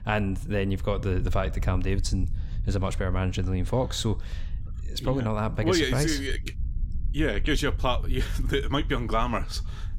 And then you've got the the fact that Cam Davidson is a much better manager than Liam Fox, so it's probably yeah. not that big well, a surprise. Yeah, yeah it gives you a platform it might be unglamorous